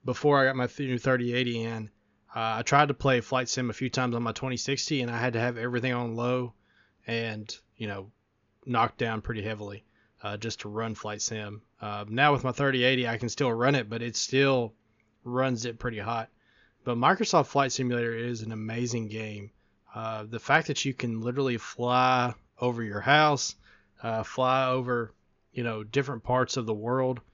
before I got my new 3080 in, uh, I tried to play Flight Sim a few times on my 2060, and I had to have everything on low and, you know, knocked down pretty heavily uh, just to run Flight Sim. Uh, now with my 3080, I can still run it, but it still runs it pretty hot. But Microsoft Flight Simulator is an amazing game. Uh, the fact that you can literally fly over your house, uh, fly over you know different parts of the world